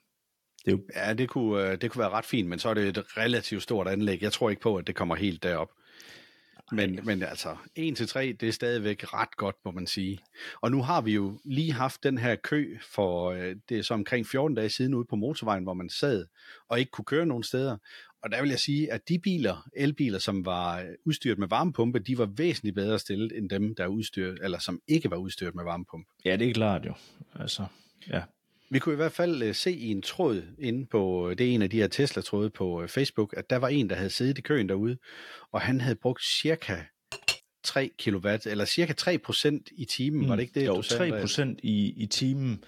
det jo. Ja, det kunne det kunne være ret fint, men så er det et relativt stort anlæg. Jeg tror ikke på at det kommer helt derop. Nej, men ikke. men altså 1 til 3, det er stadigvæk ret godt, må man sige. Og nu har vi jo lige haft den her kø for det som omkring 14 dage siden ude på motorvejen, hvor man sad og ikke kunne køre nogen steder. Og der vil jeg sige at de biler, elbiler som var udstyret med varmepumpe, de var væsentligt bedre stillet end dem der er udstyret eller som ikke var udstyret med varmepumpe. Ja, det er ikke klart jo. Altså ja. Vi kunne i hvert fald se i en tråd inde på det ene af de her Tesla-tråde på Facebook, at der var en, der havde siddet i køen derude, og han havde brugt ca. 3 kW, eller cirka 3% i timen, mm, var det ikke det, Jo, 3% i, i timen.